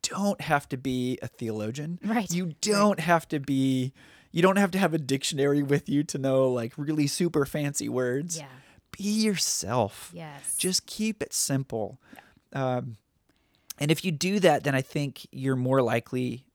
don't have to be a theologian. Right. You don't right. have to be, you don't have to have a dictionary with you to know like really super fancy words. Yeah. Be yourself. Yes. Just keep it simple. Yeah. Um, and if you do that, then I think you're more likely,